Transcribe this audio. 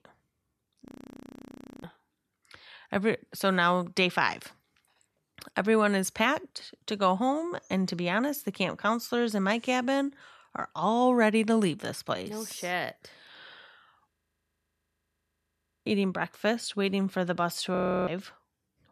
interesting Every, so now, day five. Everyone is packed to go home. And to be honest, the camp counselors in my cabin are all ready to leave this place. No shit. eating breakfast, waiting for the bus to arrive.